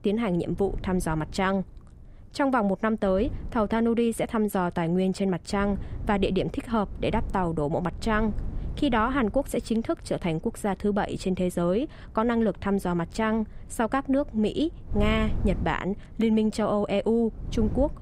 tiến hành nhiệm vụ thăm dò mặt trăng. Trong vòng một năm tới, tàu Tanuri sẽ thăm dò tài nguyên trên mặt trăng và địa điểm thích hợp để đáp tàu đổ bộ mặt trăng. Khi đó, Hàn Quốc sẽ chính thức trở thành quốc gia thứ bảy trên thế giới có năng lực thăm dò mặt trăng sau các nước Mỹ, Nga, Nhật Bản, Liên minh châu Âu, EU, Trung Quốc